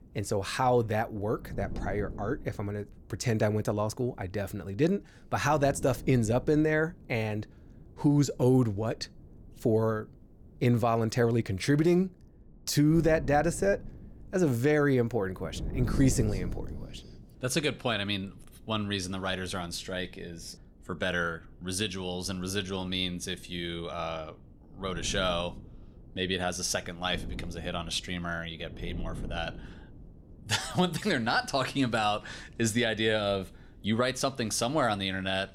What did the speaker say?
And so, how that work, that prior art, if I'm going to pretend I went to law school, I definitely didn't, but how that stuff ends up in there and who's owed what for. Involuntarily contributing to that data set? That's a very important question, increasingly important question. That's a good point. I mean, one reason the writers are on strike is for better residuals. And residual means if you uh, wrote a show, maybe it has a second life, it becomes a hit on a streamer, you get paid more for that. The one thing they're not talking about is the idea of you write something somewhere on the internet